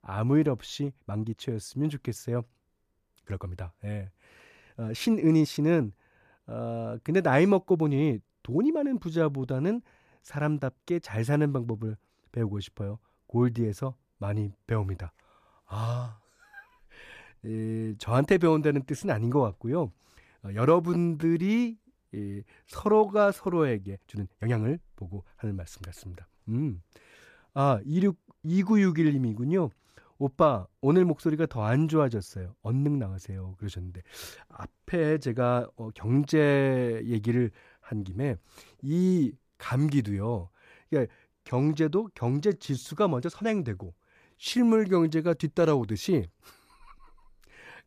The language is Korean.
아무 일 없이 만기 채였으면 좋겠어요 그럴 겁니다 예. 어, 신은희씨는 어, 근데 나이 먹고 보니 돈이 많은 부자보다는 사람답게 잘 사는 방법을 배우고 싶어요 골디에서 많이 배웁니다 아, 에, 저한테 배운다는 뜻은 아닌 것 같고요 어, 여러분들이 예, 서로가 서로에게 주는 영향을 보고 하는 말씀 같습니다 음, 아 2961님이군요 오빠 오늘 목소리가 더안 좋아졌어요 언능 나으세요 그러셨는데 앞에 제가 어, 경제 얘기를 한 김에 이 감기도요 그러니까 경제도 경제 지수가 먼저 선행되고 실물 경제가 뒤따라오듯이